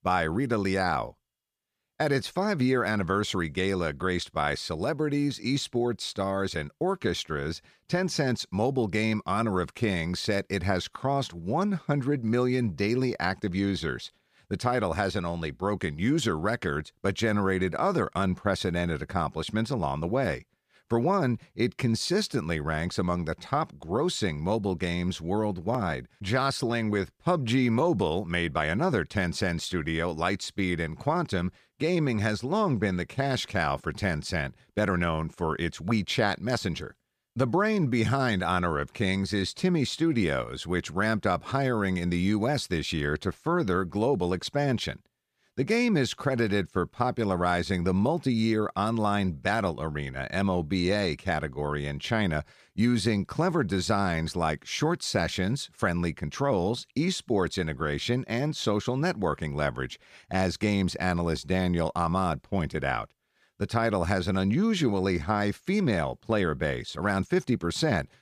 by Rita Liao. At its five year anniversary gala, graced by celebrities, esports stars, and orchestras, Tencent's Mobile Game Honor of Kings said it has crossed 100 million daily active users. The title hasn't only broken user records, but generated other unprecedented accomplishments along the way. For one, it consistently ranks among the top grossing mobile games worldwide. Jostling with PUBG Mobile, made by another Tencent studio, Lightspeed and Quantum, gaming has long been the cash cow for Tencent, better known for its WeChat Messenger. The brain behind Honor of Kings is Timmy Studios, which ramped up hiring in the US this year to further global expansion. The game is credited for popularizing the multi-year online battle arena MOBA category in China using clever designs like short sessions, friendly controls, esports integration, and social networking leverage, as games analyst Daniel Ahmad pointed out. The title has an unusually high female player base, around